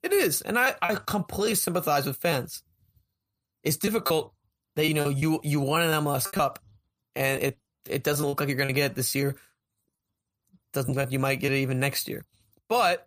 It is, and I I completely sympathize with fans. It's difficult that you know you you won an MLS Cup, and it it doesn't look like you're going to get it this year. Doesn't look like you might get it even next year, but